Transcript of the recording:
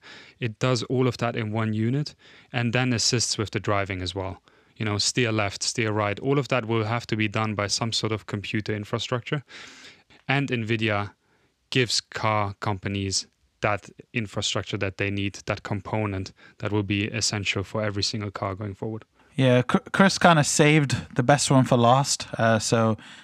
it does all of that in one unit and then assists with the driving as well you know steer left steer right all of that will have to be done by some sort of computer infrastructure and nvidia gives car companies that infrastructure that they need that component that will be essential for every single car going forward yeah chris kind of saved the best one for last uh, so